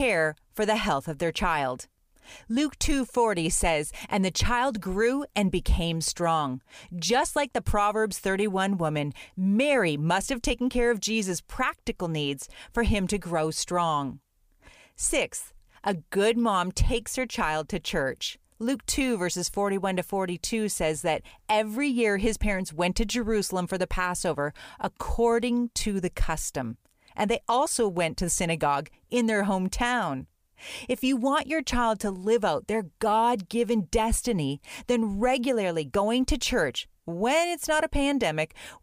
for the health of their child. Luke 2:40 says, "And the child grew and became strong," just like the Proverbs 31 woman. Mary must have taken care of Jesus' practical needs for him to grow strong. Sixth, a good mom takes her child to church. Luke two verses forty one to forty two says that every year his parents went to Jerusalem for the Passover according to the custom. And they also went to synagogue in their hometown. If you want your child to live out their God given destiny, then regularly going to church when it's not a pandemic